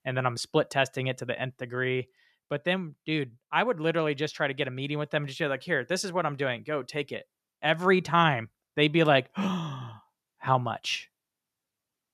and then i'm split testing it to the nth degree but then dude i would literally just try to get a meeting with them and just be like here this is what i'm doing go take it every time they'd be like oh, how much